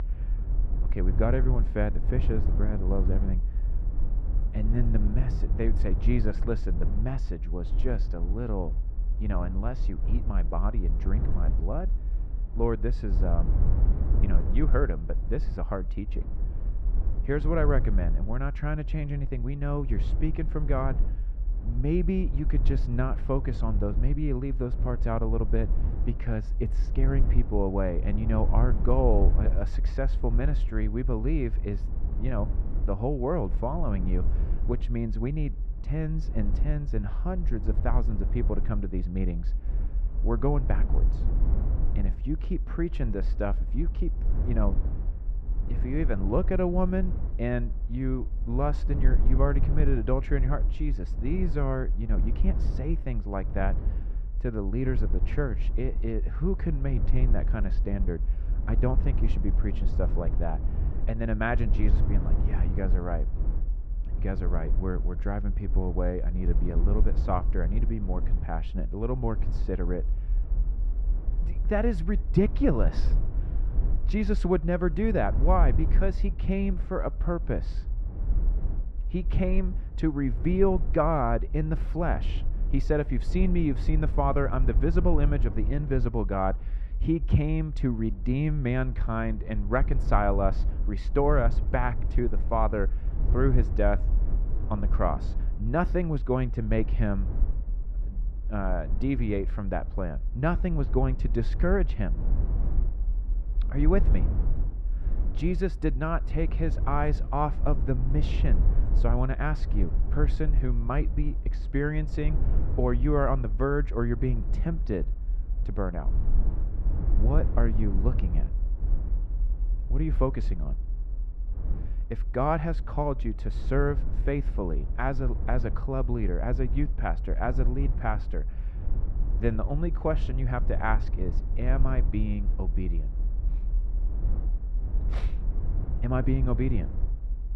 we've got everyone fed, "'the fishes, the bread, the loaves, everything. And then the message, they would say, Jesus, listen, the message was just a little, you know, unless you eat my body and drink my blood. Lord, this is, um, you know, you heard him, but this is a hard teaching. Here's what I recommend. And we're not trying to change anything. We know you're speaking from God. Maybe you could just not focus on those. Maybe you leave those parts out a little bit because it's scaring people away. And, you know, our goal, a, a successful ministry, we believe is, you know, the whole world following you which means we need tens and tens and hundreds of thousands of people to come to these meetings we're going backwards and if you keep preaching this stuff if you keep you know if you even look at a woman and you lust in your you've already committed adultery in your heart Jesus these are you know you can't say things like that to the leaders of the church it, it, who can maintain that kind of standard i don't think you should be preaching stuff like that and then imagine Jesus being like, Yeah, you guys are right. You guys are right. We're, we're driving people away. I need to be a little bit softer. I need to be more compassionate, a little more considerate. D- that is ridiculous. Jesus would never do that. Why? Because he came for a purpose. He came to reveal God in the flesh. He said, If you've seen me, you've seen the Father. I'm the visible image of the invisible God. He came to redeem mankind and reconcile us, restore us back to the Father through his death on the cross. Nothing was going to make him uh, deviate from that plan. Nothing was going to discourage him. Are you with me? Jesus did not take his eyes off of the mission. So I want to ask you, person who might be experiencing, or you are on the verge, or you're being tempted to burn out. What are you looking at? What are you focusing on? If God has called you to serve faithfully as a, as a club leader, as a youth pastor, as a lead pastor, then the only question you have to ask is Am I being obedient? Am I being obedient?